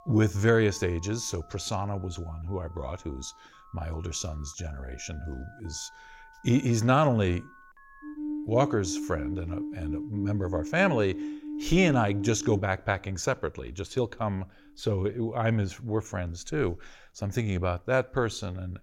with various ages so prasanna was one who i brought who's my older son's generation who is he's not only walker's friend and a, and a member of our family he and i just go backpacking separately just he'll come so i'm his we're friends too so i'm thinking about that person and,